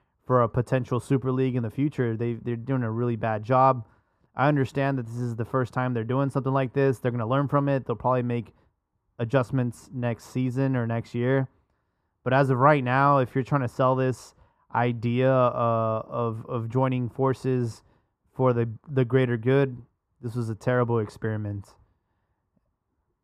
for a potential super league in the future, they they're doing a really bad job. I understand that this is the first time they're doing something like this. They're gonna learn from it. They'll probably make adjustments next season or next year. But as of right now, if you're trying to sell this idea uh of of joining forces for the the greater good this was a terrible experiment